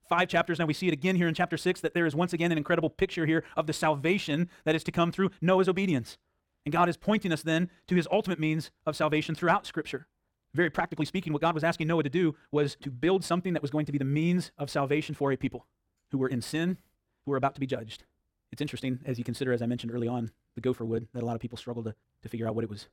five chapters, now we see it again here in chapter six, that there is once again an incredible picture here of the salvation that is to come through Noah's obedience. And God is pointing us then to his ultimate means of salvation throughout scripture very practically speaking what god was asking noah to do was to build something that was going to be the means of salvation for a people who were in sin who were about to be judged it's interesting as you consider as i mentioned early on the gopher wood that a lot of people struggle to, to figure out what it was